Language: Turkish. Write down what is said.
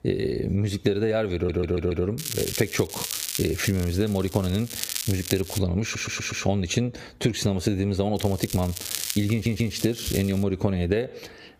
e, müzikleri de yer veriyorum. E, pek çok e, filmimizde Morricone'nin müzikleri kullanılmış. Onun için Türk sineması dediğimiz zaman otomatikman ilginçtir. Ennio Morricone'ye de